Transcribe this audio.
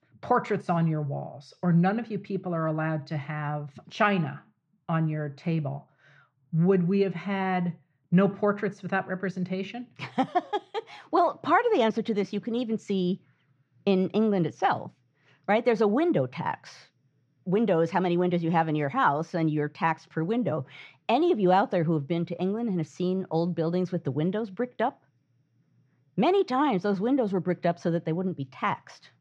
portraits on your walls, or none of you people are allowed to have China on your table, would we have had no portraits without representation? well, part of the answer to this, you can even see. In England itself, right? There's a window tax. Windows, how many windows you have in your house, and you're taxed per window. Any of you out there who have been to England and have seen old buildings with the windows bricked up, many times those windows were bricked up so that they wouldn't be taxed.